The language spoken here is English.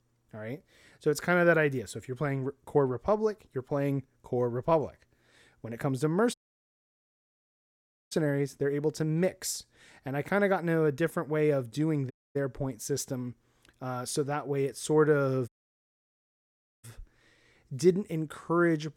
right? So it's kind of that idea. So if you're playing Re- Core Republic, you're playing Core Republic. When it comes to mercenaries, they're able to mix. And I kind of got into a different way of doing their point system. Uh, so that way it's sort of didn't encourage